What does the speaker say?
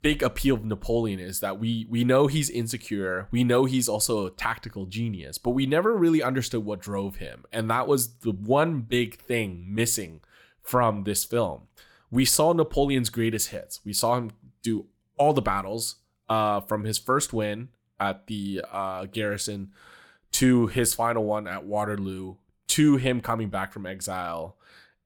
big appeal of Napoleon is that we we know he's insecure. We know he's also a tactical genius, but we never really understood what drove him, and that was the one big thing missing from this film. We saw Napoleon's greatest hits. We saw him do all the battles, uh, from his first win at the uh, garrison to his final one at Waterloo, to him coming back from exile,